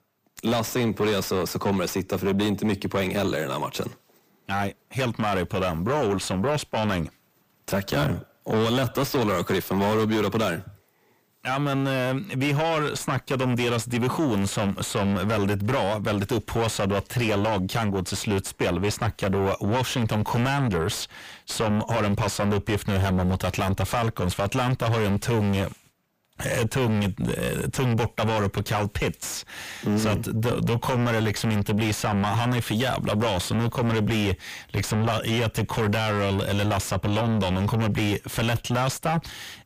lassa in på det så, så kommer det sitta, för det blir inte mycket poäng heller i den här matchen. Nej, helt med dig på den. Bra Olsson, bra spaning. Tackar. Och lätta stålar och sheriffen? Vad har du att bjuda på där? Ja men eh, Vi har snackat om deras division som, som väldigt bra, väldigt upphåsad och att tre lag kan gå till slutspel. Vi snackar Washington Commanders som har en passande uppgift nu hemma mot Atlanta Falcons. För Atlanta har ju en tung, eh, tung, eh, tung bortavaro på pits mm. Så att, då, då kommer det liksom inte bli samma. Han är för jävla bra. Så nu kommer det bli, liksom La- ge till Cordarrell eller Lassa på London. De kommer bli för lättlästa.